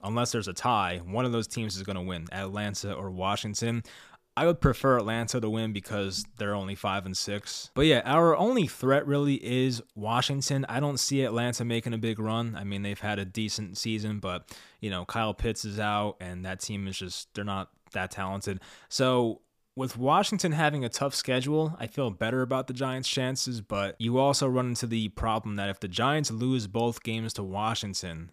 unless there's a tie, one of those teams is going to win Atlanta or Washington i would prefer atlanta to win because they're only five and six but yeah our only threat really is washington i don't see atlanta making a big run i mean they've had a decent season but you know kyle pitts is out and that team is just they're not that talented so with washington having a tough schedule i feel better about the giants chances but you also run into the problem that if the giants lose both games to washington